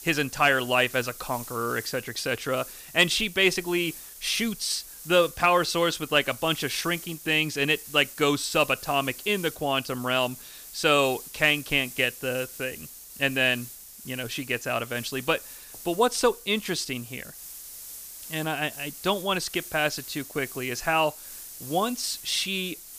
his entire life as a conqueror etc cetera, etc cetera. and she basically shoots the power source with like a bunch of shrinking things and it like goes subatomic in the quantum realm so kang can't get the thing and then You know she gets out eventually, but but what's so interesting here, and I I don't want to skip past it too quickly is how once